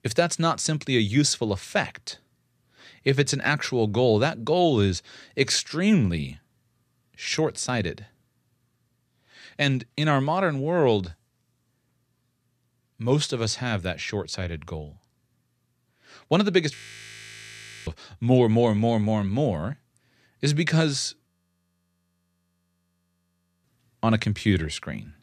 if that's not simply a useful effect, if it's an actual goal, that goal is extremely short sighted. And in our modern world, most of us have that short sighted goal. One of the biggest of more, more, more, more, more is because on a computer screen,